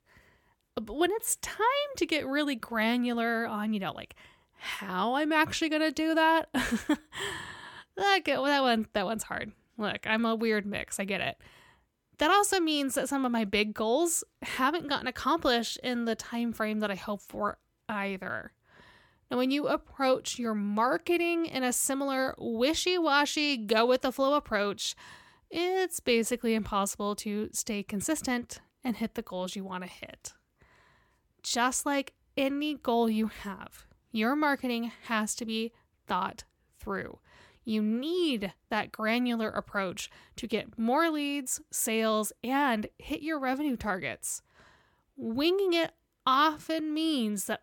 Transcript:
But when it's time to get really granular on, you know, like, how i'm actually going to do that look that one that one's hard look i'm a weird mix i get it that also means that some of my big goals haven't gotten accomplished in the time frame that i hope for either now when you approach your marketing in a similar wishy-washy go with the flow approach it's basically impossible to stay consistent and hit the goals you want to hit just like any goal you have your marketing has to be thought through. You need that granular approach to get more leads, sales, and hit your revenue targets. Winging it often means that